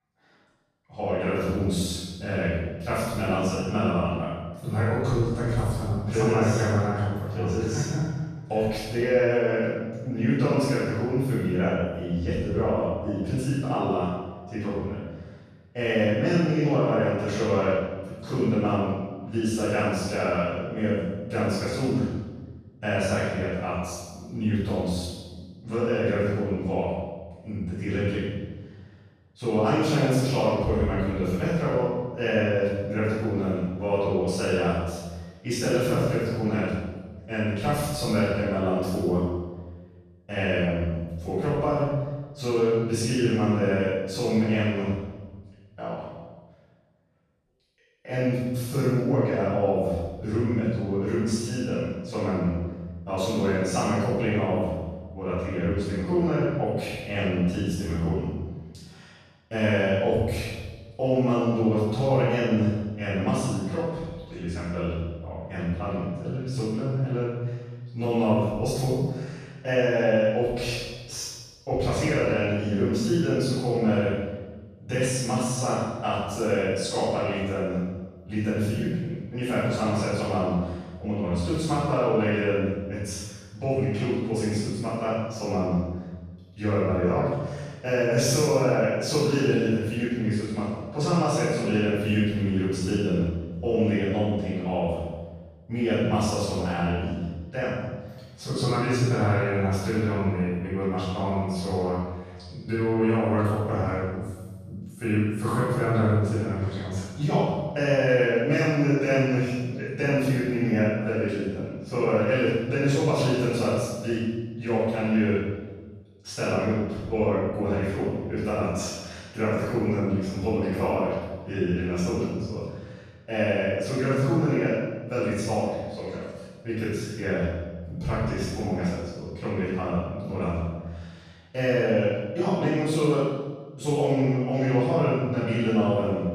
har gravitationskraft eh, mellan sig mellan varandra. De här okulta krafterna Precis. som verkar mellan kroppar. Ja. Precis. Och det, Newtons gravitation fungerar jättebra i princip alla situationer. Men i några varianter så kunde man visa ganska, med ganska stor eh, säkerhet att Newtons eh, gravitation var inte tillräcklig. Så Einsteins förslag på hur man kunde förbättra eh, gravitationen var då att säga att istället för att gravitation är en kraft som verkar mellan två, eh, två kroppar så beskriver man det som en Ja, en förmåga av rummet och rumstiden som, en, ja, som då är en sammankoppling av våra tre rumsdimensioner och en tidsdimension. Eh, och om man då tar en, en massiv kropp till exempel ja, en planet eller solen eller någon av oss två eh, och, och placerar den i rumstiden så kommer dess massa att eh, skapa en liten, liten fördjupning. Ungefär på samma sätt som man om man har en studsmatta och lägger en, ett bowlingklot på sin studsmatta som man gör varje dag, eh, så, så blir det en liten fördjupning i studsmattan. På samma sätt så blir det en fördjupning i rumstiden om det är någonting av med massa som är i den. Så, så när vi sitter här i den här studion vid Gullmarsplan så, du och jag, våra kroppar här, för, för, förändra rumtiden runt omkring oss? Ja, eh, men den, den fördjupningen är väldigt liten. Så, eller den är så pass liten så att vi, jag kan ju ställa mig upp och gå härifrån utan att gravitationen liksom håller mig kvar i, i den här stolen. Så, eh, så gravitationen är väldigt svag som kraft. Vilket är praktiskt på många sätt och krångligt på några andra. Eh, ja, nej men så... Så om, om vi då har den här bilden av en